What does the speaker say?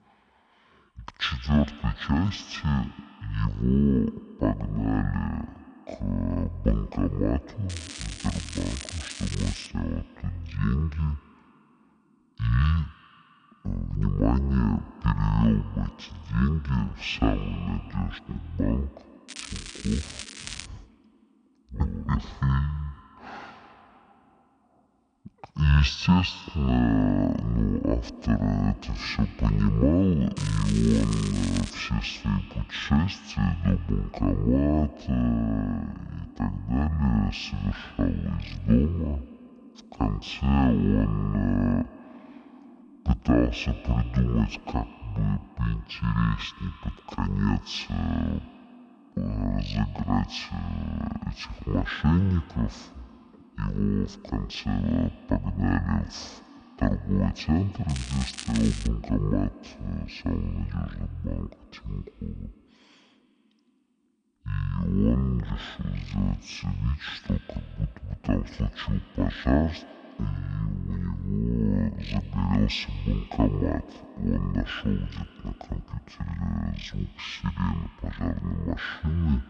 И к четвертой части его погнали к банкомату Сбербанка, чтобы он снял вот тут деньги. И внимание перевел бы эти деньги в самый надежный банк Тиньков. Естественно, автор это все понимал, и он все свои путешествия до банкомата и так далее совершал из дома. В конце он пытался придумать как бы поинтереснее под конец разыграть этих мошенников. Его в конце погнали в торговый центр, где стоял банкомат самого надежного банка Тинькова. И он решил сделать вид, что как будто бы там случил пожар, и у него загорелся банкомат. Он нашел где-то на компьютере звук сирены пожарной машины,